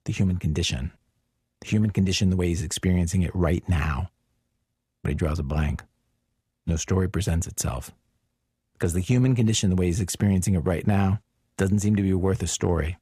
The human condition. The human condition, the way he's experiencing it right now. But he draws a blank. No story presents itself. Because the human condition, the way he's experiencing it right now, doesn't seem to be worth a story.